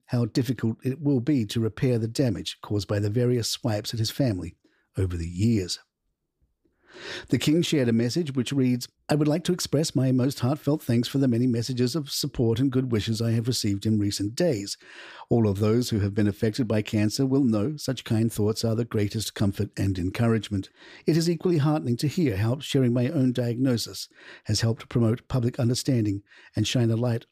how difficult it will be to repair the damage caused by the various swipes at his family over the years. The King shared a message which reads, I would like to express my most heartfelt thanks for the many messages of support and good wishes I have received in recent days. All of those who have been affected by cancer will know such kind thoughts are the greatest comfort and encouragement. It is equally heartening to hear how sharing my own diagnosis has helped promote public understanding and shine a light